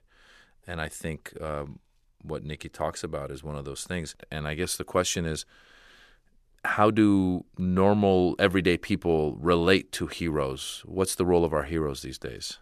and i think um, what nikki talks about is one of those things. and i guess the question is, how do normal everyday people relate to heroes? what's the role of our heroes these days?